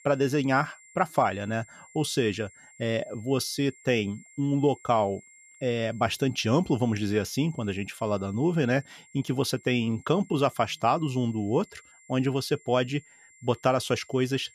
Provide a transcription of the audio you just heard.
para desenhar para falha, né? Ou seja, é, você tem um local é, bastante amplo, vamos dizer assim, quando a gente fala da nuvem, né? Em que você tem campos afastados um do outro, onde você pode. Botar as suas coisas